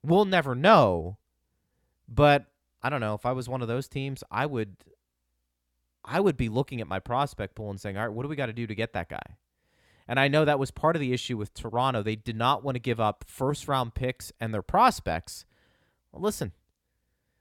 We'll never know, but I don't know if I was one of those teams, I would, I would be looking at my prospect pool and saying, all right, what do we got to do to get that guy? And I know that was part of the issue with Toronto; they did not want to give up first-round picks and their prospects. Well, listen.